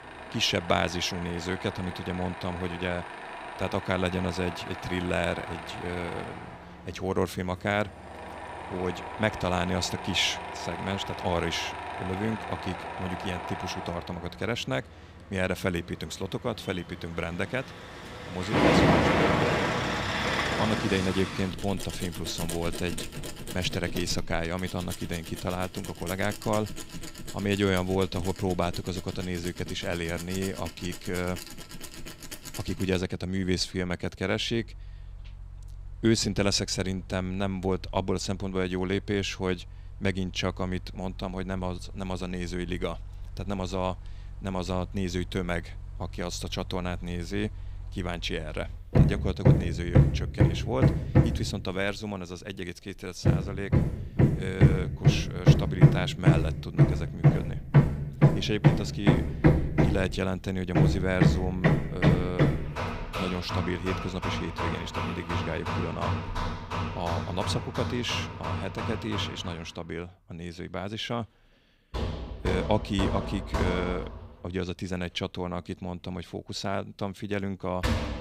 kisebb bázisú nézőket, amit ugye mondtam, hogy ugye, tehát akár legyen az egy, egy thriller, egy, egy horrorfilm akár, hogy megtalálni azt a kis szegmens, tehát arra is lövünk, akik mondjuk ilyen típusú tartalmakat keresnek, mi erre felépítünk szlotokat, felépítünk brendeket, a moziverzumon is működik. Annak idején egyébként pont a FilmPlus-on volt egy mesterek éjszakája, amit annak idején kitaláltunk a kollégákkal, ami egy olyan volt, ahol próbáltuk azokat a nézőket is elérni, akik, akik ugye ezeket a művészfilmeket keresik, Őszinte leszek, szerintem nem volt abból a szempontból egy jó lépés, hogy megint csak, amit mondtam, hogy nem az, nem az a nézői liga. Tehát nem az, a, nem az a nézői tömeg, aki azt a csatornát nézi, kíváncsi erre. Tehát gyakorlatilag ott nézői csökkenés volt. Itt viszont a Verzumon ez az 12 kos stabilitás mellett tudnak ezek működni. És egyébként azt ki, ki lehet jelenteni, hogy a moziverzum... Nagyon stabil hétköznap és hétvégén is, tehát mindig vizsgáljuk külön a, a, a napszakokat is, a heteket is, és nagyon stabil a nézői bázisa. Ö, aki, akik, ö, ugye az a 11 csatorna, akit mondtam, hogy fókuszáltam figyelünk, a,